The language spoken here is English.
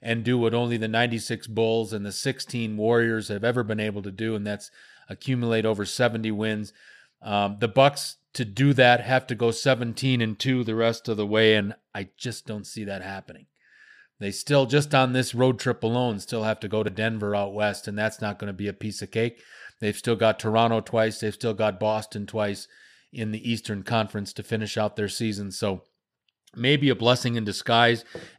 and do what only the 96 bulls and the 16 warriors have ever been able to do and that's accumulate over 70 wins um, the bucks to do that have to go 17 and two the rest of the way and i just don't see that happening they still just on this road trip alone still have to go to denver out west and that's not going to be a piece of cake they've still got toronto twice they've still got boston twice in the eastern conference to finish out their season so maybe a blessing in disguise